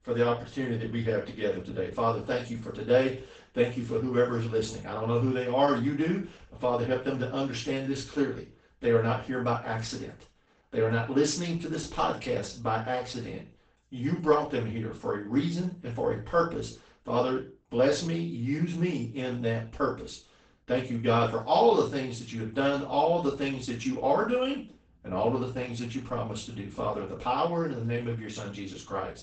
for the opportunity that we have together today. Father, thank you for today. Thank you for whoever is listening. I don't know who they are, you do, but Father, help them to understand this clearly. They are not here by accident, they are not listening to this podcast by accident. You brought them here for a reason and for a purpose. Father, bless me, use me in that purpose thank you god for all the things that you have done all the things that you are doing and all of the things that you promised to do father in the power and in the name of your son jesus